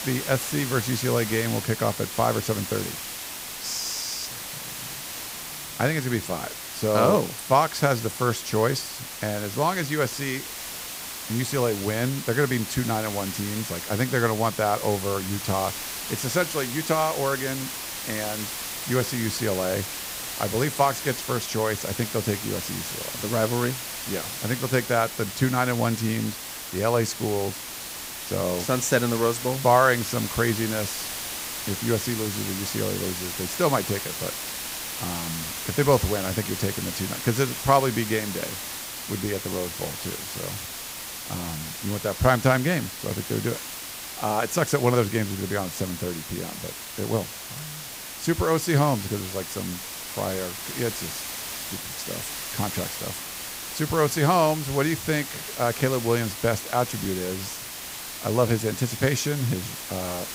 the sc versus ucla game will kick off at 5 or 7.30 7.30. i think it's going to be 5 so oh. fox has the first choice and as long as usc and ucla win they're going to be in 2-9-1 and one teams like i think they're going to want that over utah it's essentially utah oregon and usc ucla I believe Fox gets first choice. I think they'll take USC UCLA. The rivalry. Yeah. I think they'll take that. The two nine and one teams, the LA schools. So Sunset in the Rose Bowl. Barring some craziness. If USC loses or UCLA loses, they still might take it. But um, if they both win, I think you're taking the two nine because it'd probably be game day, would be at the Rose Bowl too. So um, you want that primetime game. So I think they would do it. Uh, it sucks that one of those games is gonna be on at seven thirty PM, but it will. Why is that? Super O C Homes, because there's like some Prior, it's just stupid stuff, contract stuff. Super O.C. Holmes. What do you think uh Caleb Williams' best attribute is? I love his anticipation, his uh